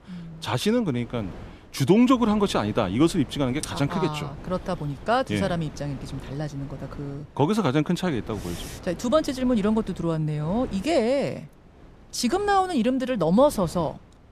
음. 자신은 그러니까 주동적으로 한 것이 아니다. 이것을 입증하는 게 가장 아, 크겠죠. 아, 그렇다 보니까 두 네. 사람의 입장이 이렇게 좀 달라지는 거다. 그 거기서 가장 큰 차이가 있다고 보여집죠자두 번째 질문 이런 것도 들어왔네요. 이게 지금 나오는 이름들을 넘어서서.